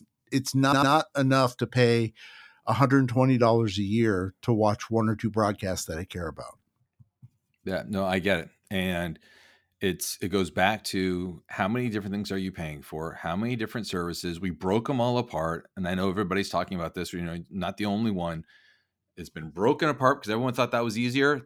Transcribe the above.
it's not enough to pay $120 a year to watch one or two broadcasts that I care about. Yeah, no, I get it. And it's it goes back to how many different things are you paying for? How many different services? We broke them all apart. And I know everybody's talking about this, you know, not the only one it's been broken apart because everyone thought that was easier